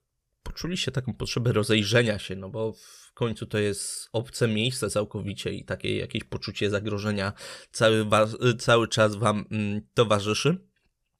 poczuliście taką potrzebę rozejrzenia się, no bo w końcu to jest obce miejsce całkowicie i takie jakieś poczucie zagrożenia cały, wa- cały czas wam towarzyszy.